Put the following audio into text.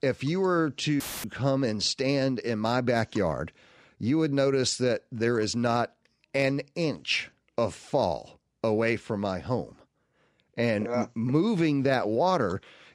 if you were to come and stand in my backyard, you would notice that there is not an inch of fall away from my home and uh-huh. moving that water